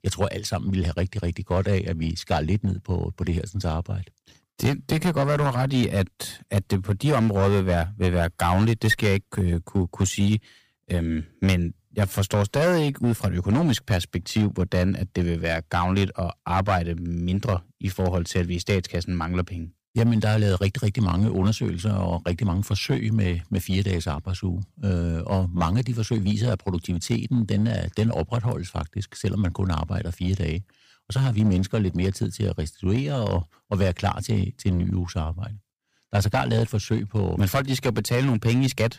Jeg tror, at alt sammen vil have rigtig, rigtig godt af, at vi skal lidt ned på, på det her sådan, arbejde. Det, det kan godt være, du har ret i, at, at det på de områder vil være, vil være gavnligt, det skal jeg ikke kunne ku, ku sige, øhm, men jeg forstår stadig ikke ud fra et økonomisk perspektiv, hvordan at det vil være gavnligt at arbejde mindre i forhold til, at vi i statskassen mangler penge. Jamen, der er lavet rigtig, rigtig mange undersøgelser og rigtig mange forsøg med, med fire dages arbejdsuge, øh, og mange af de forsøg viser, at produktiviteten den er, den opretholdes faktisk, selvom man kun arbejder fire dage. Og så har vi mennesker lidt mere tid til at restituere og, og være klar til til ny arbejde. Der er sågar lavet et forsøg på... Men folk, de skal jo betale nogle penge i skat,